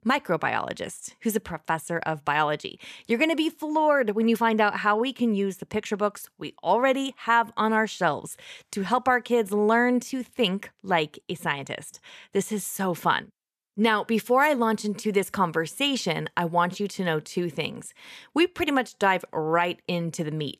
microbiologist who's a professor of biology. You're gonna be floored when you find out how we can use the picture books we already have on our shelves to help our kids learn to think like a scientist. This is so fun. Now, before I launch into this conversation, I want you to know two things. We pretty much dive right into the meat,